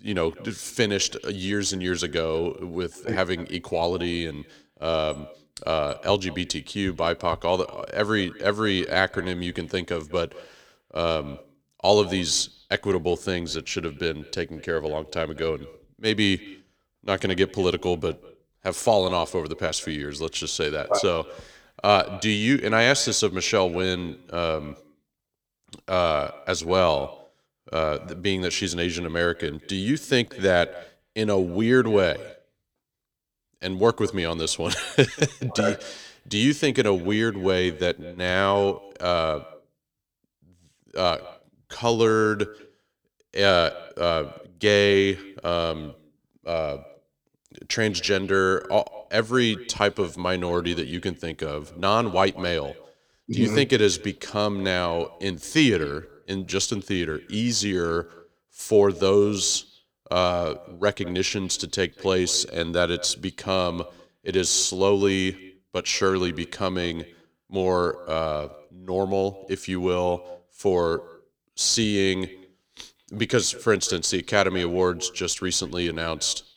you know, finished years and years ago with mm-hmm. having equality and. Um, uh, LGBTQ, BIPOC, all the every every acronym you can think of, but um, all of these equitable things that should have been taken care of a long time ago, and maybe not going to get political, but have fallen off over the past few years. Let's just say that. Right. So, uh, do you? And I asked this of Michelle when, um, uh, as well, uh, being that she's an Asian American. Do you think that, in a weird way? and work with me on this one do, right. do you think in a weird way that now uh, uh, colored uh, uh, gay um, uh, transgender all, every type of minority that you can think of non-white male do mm-hmm. you think it has become now in theater in just in theater easier for those uh recognitions to take place and that it's become it is slowly but surely becoming more uh normal if you will for seeing because for instance the academy awards just recently announced